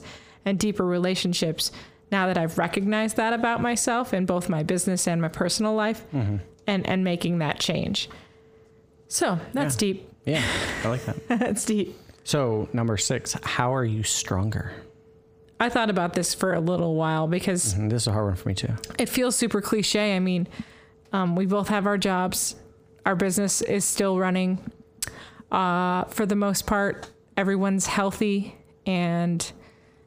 and deeper relationships now that I've recognized that about myself in both my business and my personal life mm-hmm. and, and making that change. So that's yeah. deep. Yeah, I like that. that's deep. So, number six, how are you stronger? I thought about this for a little while because this is a hard one for me too. It feels super cliche. I mean, um, we both have our jobs, our business is still running. Uh, for the most part, everyone's healthy and